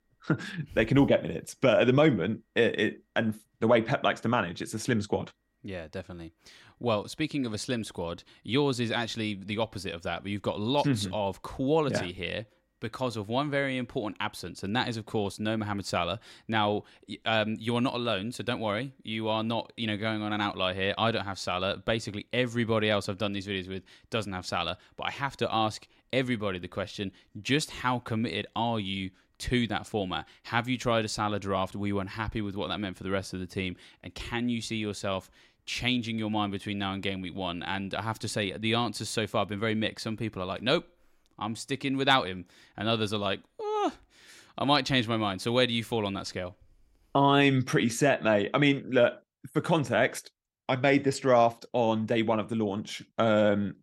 they can all get minutes. But at the moment, it, it and the way Pep likes to manage, it's a slim squad. Yeah, definitely. Well, speaking of a slim squad, yours is actually the opposite of that. But you've got lots mm-hmm. of quality yeah. here because of one very important absence, and that is, of course, no Mohamed Salah. Now, um, you are not alone, so don't worry. You are not, you know, going on an outlier here. I don't have Salah. Basically, everybody else I've done these videos with doesn't have Salah. But I have to ask. Everybody, the question just how committed are you to that format? Have you tried a salad draft? We weren't happy with what that meant for the rest of the team. And can you see yourself changing your mind between now and game week one? And I have to say, the answers so far have been very mixed. Some people are like, nope, I'm sticking without him. And others are like, oh, I might change my mind. So where do you fall on that scale? I'm pretty set, mate. I mean, look, for context, I made this draft on day one of the launch um,